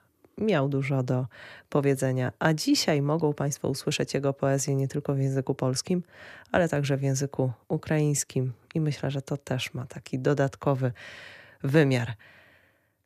Miał dużo do powiedzenia, a dzisiaj mogą Państwo usłyszeć jego poezję nie tylko w języku polskim, ale także w języku ukraińskim, i myślę, że to też ma taki dodatkowy wymiar.